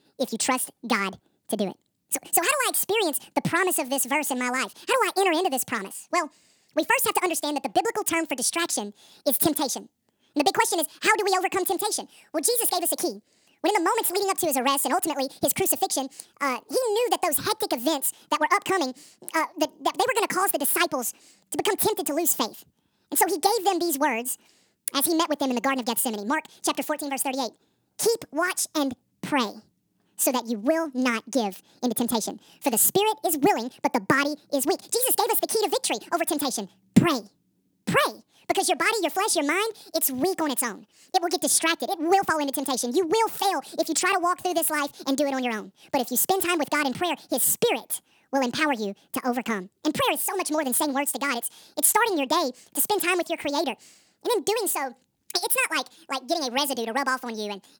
if you trust God to do it. So, so, how do I experience the promise of this verse in my life? How do I enter into this promise? Well, we first have to understand that the biblical term for distraction is temptation. And the big question is how do we overcome temptation? Well, Jesus gave us a key. When in the moments leading up to his arrest and ultimately his crucifixion, uh, he knew that those hectic events that were upcoming. Uh, the, that they were going to cause the disciples to become tempted to lose faith. And so he gave them these words as he met with them in the Garden of Gethsemane. Mark chapter 14, verse 38 Keep watch and pray so that you will not give into temptation. For the spirit is willing, but the body is weak. Jesus gave us the key to victory over temptation pray. Pray because your body, your flesh, your mind, it's weak on its own. It will get distracted, it will fall into temptation. You will fail if you try to walk through this life and do it on your own. But if you spend time with God in prayer, his spirit will empower you to overcome. And prayer is so much more than saying words to God. It's it's starting your day to spend time with your creator. And in doing so, it's not like, like getting a residue to rub off on you and,